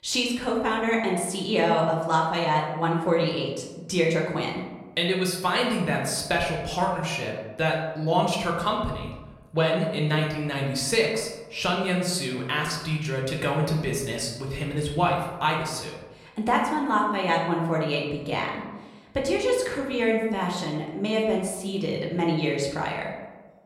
She's co-founder and CEO of Lafayette 148, Deirdre Quinn. And it was finding that special partnership that launched her company when in 1996, Shunyan Su asked Deirdre to go into business with him and his wife, Ida Su. And that's when Lafayette 148 began. But Deirdre's career in fashion may have been seeded many years prior.